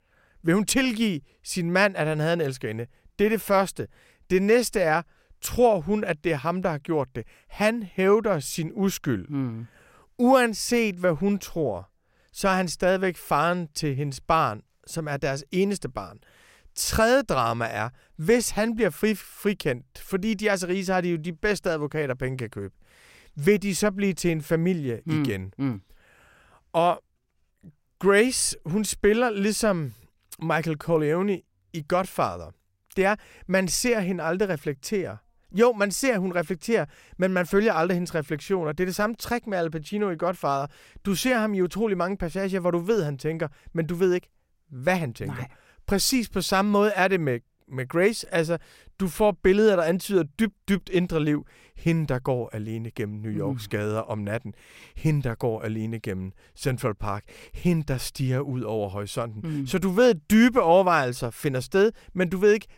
Vil hun tilgive sin mand, at han havde en elskerinde? Det er det første. Det næste er, tror hun, at det er ham, der har gjort det? Han hævder sin uskyld. Mm. Uanset hvad hun tror, så er han stadigvæk faren til hendes barn, som er deres eneste barn tredje drama er, hvis han bliver fri- frikendt, fordi de er altså rige, så har de jo de bedste advokater, penge kan købe. Vil de så blive til en familie mm. igen? Mm. Og Grace, hun spiller ligesom Michael Colleoni i Godfather. Det er, man ser hende aldrig reflektere. Jo, man ser, at hun reflekterer, men man følger aldrig hendes refleksioner. Det er det samme træk med Al Pacino i Godfather. Du ser ham i utrolig mange passager, hvor du ved, at han tænker, men du ved ikke, hvad han tænker. Nej. Præcis på samme måde er det med, med Grace. Altså, du får billeder, der antyder dybt, dybt indre liv. Hende, der går alene gennem New Yorks mm. gader om natten. Hende, der går alene gennem Central Park. Hende, der stiger ud over horisonten. Mm. Så du ved, at dybe overvejelser finder sted, men du ved ikke,